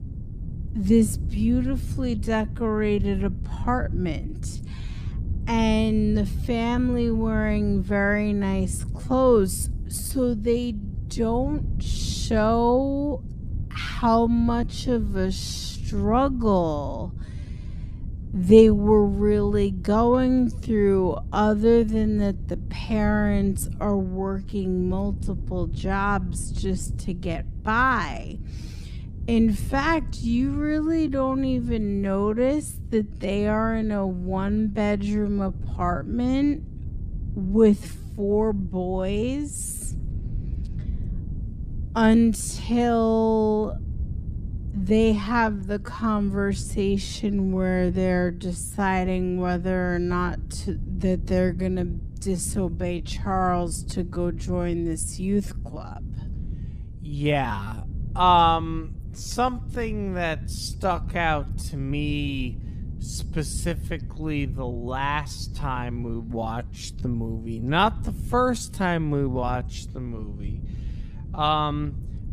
this beautifully decorated apartment and the family wearing very nice clothes. So they don't show how much of a struggle. They were really going through other than that the parents are working multiple jobs just to get by. In fact, you really don't even notice that they are in a one bedroom apartment with four boys until they have the conversation where they're deciding whether or not to, that they're going to disobey Charles to go join this youth club. Yeah. Um, something that stuck out to me specifically the last time we watched the movie, not the first time we watched the movie. Um,